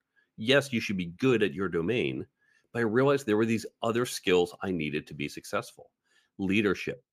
Yes, you should be good at your domain, but I realized there were these other skills I needed to be successful leadership,